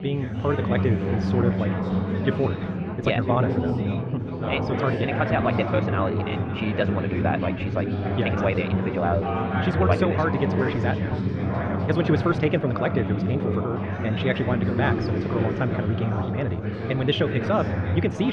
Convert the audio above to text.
being part of the collective is sort of like euphoric. It's yeah. like Nirvana for them, you know. Hmm. Uh, and, so it's hard to get. And back it cuts out that. like their personality, and she doesn't want to do that. Like she's like yeah, taking exactly. away their individuality. She's worked so hard to get to where she's at now. You know, because when she was first taken from the collective, it was painful for her, and she actually wanted to go back. So it took her a long time to kind of regain her humanity. And when this show picks up, you can see